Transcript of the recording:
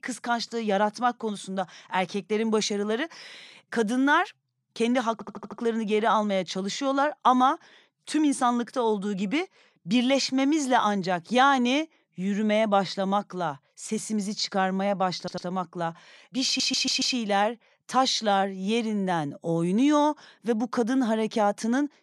kıskançlığı yaratmak konusunda erkeklerin başarıları kadınlar kendi haklarını geri almaya çalışıyorlar ama tüm insanlıkta olduğu gibi birleşmemizle ancak yani yürümeye başlamakla, sesimizi çıkarmaya başlamakla bir şeyler taşlar yerinden oynuyor ve bu kadın harekatının